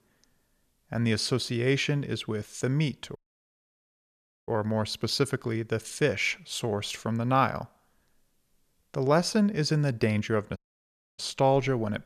And the association is with the meat, or more specifically, the fish sourced from the Nile. The lesson is in the danger of nostalgia when it